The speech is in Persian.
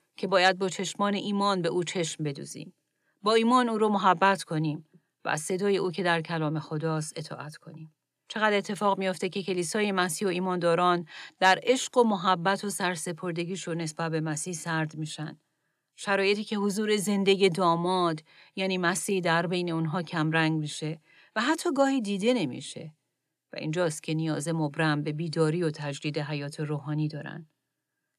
که باید با چشمان ایمان به او چشم بدوزیم. با ایمان او رو محبت کنیم و از صدای او که در کلام خداست اطاعت کنیم. چقدر اتفاق میافته که کلیسای مسیح و ایمانداران در عشق و محبت و سرسپردگیش نسبت به مسیح سرد میشن. شرایطی که حضور زندگی داماد یعنی مسیح در بین اونها کمرنگ میشه و حتی گاهی دیده نمیشه و اینجاست که نیاز مبرم به بیداری و تجدید حیات روحانی دارن.